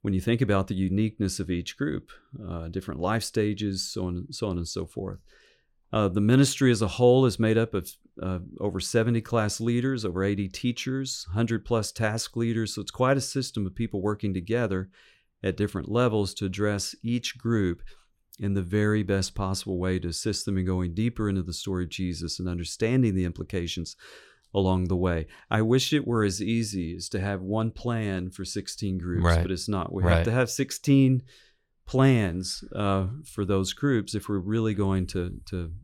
when you think about the uniqueness of each group uh, different life stages so on, so on and so forth uh, the ministry as a whole is made up of uh, over 70 class leaders, over 80 teachers, 100 plus task leaders. So it's quite a system of people working together at different levels to address each group in the very best possible way to assist them in going deeper into the story of Jesus and understanding the implications along the way. I wish it were as easy as to have one plan for 16 groups, right. but it's not. We right. have to have 16. Plans uh, for those groups if we're really going to, to